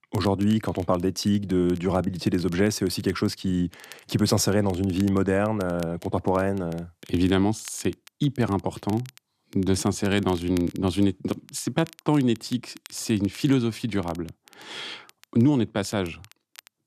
Aujourd'hui, quand on parle d'éthique, de durabilité des objets, c'est aussi quelque chose qui qui peut s'insérer dans une vie moderne, contemporaine. Évidemment, c'est hyper important de s'insérer dans une dans une. Dans, c'est pas tant une éthique, c'est une philosophie durable. Nous, on est de passage,